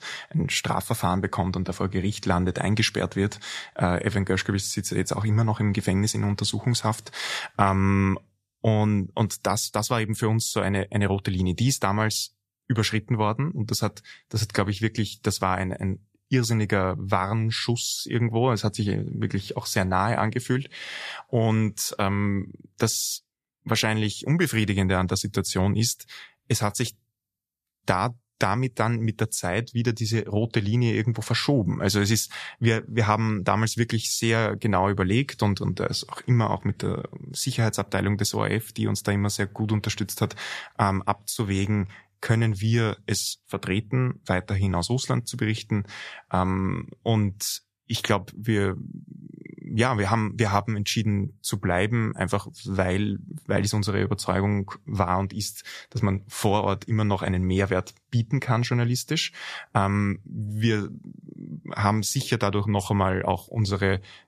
ein Strafverfahren bekommt und vor Gericht landet, eingesperrt wird. Äh, Evan Gershkewitz sitzt jetzt auch immer noch im Gefängnis in Untersuchungshaft. Und, und das, das war eben für uns so eine, eine rote Linie, die ist damals überschritten worden. Und das hat, das hat, glaube ich, wirklich, das war ein, ein irrsinniger Warnschuss irgendwo. Es hat sich wirklich auch sehr nahe angefühlt. Und ähm, das wahrscheinlich unbefriedigende an der Situation ist: Es hat sich da damit dann mit der Zeit wieder diese rote Linie irgendwo verschoben. Also es ist, wir wir haben damals wirklich sehr genau überlegt und und das auch immer auch mit der Sicherheitsabteilung des ORF, die uns da immer sehr gut unterstützt hat, ähm, abzuwägen, können wir es vertreten, weiterhin aus Russland zu berichten. Ähm, und ich glaube, wir ja, wir haben, wir haben entschieden zu bleiben, einfach weil, weil es unsere Überzeugung war und ist, dass man vor Ort immer noch einen Mehrwert bieten kann, journalistisch. Ähm, wir haben sicher dadurch noch einmal auch unsere,